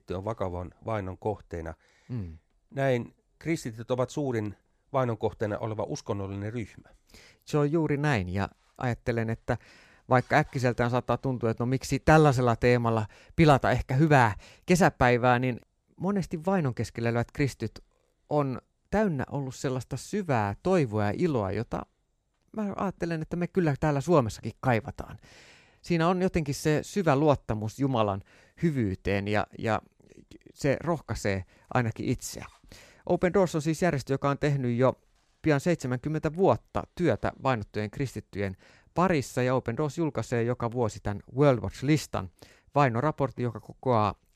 on vakavan vainon kohteena. Mm. Näin. Kristityt ovat suurin vainon kohteena oleva uskonnollinen ryhmä. Se on juuri näin. Ja ajattelen, että vaikka äkkiseltään saattaa tuntua, että no miksi tällaisella teemalla pilata ehkä hyvää kesäpäivää, niin monesti vainon keskellä olevat kristit on täynnä ollut sellaista syvää toivoa ja iloa, jota mä ajattelen, että me kyllä täällä Suomessakin kaivataan. Siinä on jotenkin se syvä luottamus Jumalan hyvyyteen ja, ja se rohkaisee ainakin itseä. Open Doors on siis järjestö, joka on tehnyt jo pian 70 vuotta työtä vainottujen kristittyjen parissa ja Open Doors julkaisee joka vuosi tämän World Watch-listan. Vaino joka kokoaa